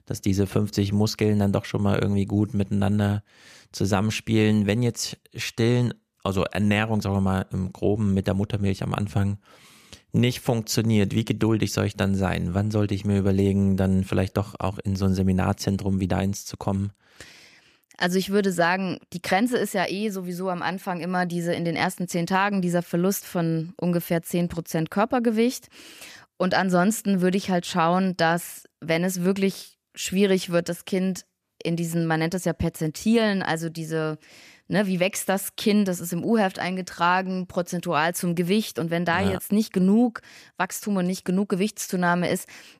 dass diese 50 Muskeln dann doch schon mal irgendwie gut miteinander zusammenspielen. Wenn jetzt Stillen, also Ernährung, sagen wir mal im Groben, mit der Muttermilch am Anfang, nicht funktioniert, wie geduldig soll ich dann sein? Wann sollte ich mir überlegen, dann vielleicht doch auch in so ein Seminarzentrum wie deins zu kommen? Also ich würde sagen, die Grenze ist ja eh sowieso am Anfang immer diese in den ersten zehn Tagen, dieser Verlust von ungefähr zehn Prozent Körpergewicht. Und ansonsten würde ich halt schauen, dass, wenn es wirklich schwierig wird, das Kind in diesen, man nennt es ja Perzentilen, also diese... Ne, wie wächst das Kind? Das ist im U-Heft eingetragen, prozentual zum Gewicht. Und wenn da ja. jetzt nicht genug Wachstum und nicht genug Gewichtszunahme ist,